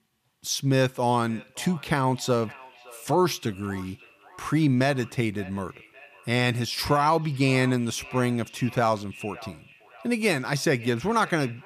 Smith on two counts of first degree premeditated murder. And his trial began in the spring of 2014. And again, I said, Gibbs, we're not going to